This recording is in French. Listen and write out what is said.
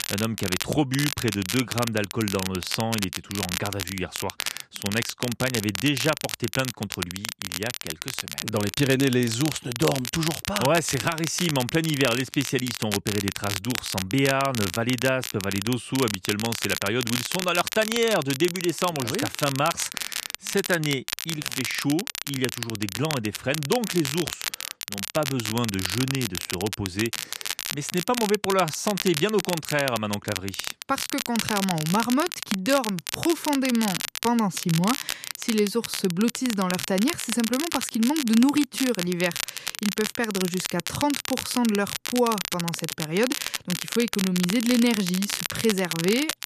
Un homme qui avait trop bu, près de 2 grammes d'alcool dans le sang. Il était toujours en garde à vue hier soir. Son ex-compagne avait déjà porté plainte contre lui il y a quelques semaines. Dans les Pyrénées, les ours ne dorment toujours pas. Ouais, c'est rarissime. En plein hiver, les spécialistes ont repéré des traces d'ours en Béarn, vallée d'Aspe, vallée d'Ossau. Habituellement, c'est la période où ils sont dans leur tanière, de début décembre bah jusqu'à oui. fin mars. Cette année, il fait chaud, il y a toujours des glands et des frênes, donc les ours n'ont pas besoin de jeûner, de se reposer. Mais ce n'est pas mauvais pour leur santé, bien au contraire, à Manon Clavry. Parce que contrairement aux marmottes qui dorment profondément. Pendant six mois, si les ours se blottissent dans leur tanière, c'est simplement parce qu'ils manquent de nourriture l'hiver. Ils peuvent perdre jusqu'à 30% de leur poids pendant cette période. Donc il faut économiser de l'énergie, se préserver,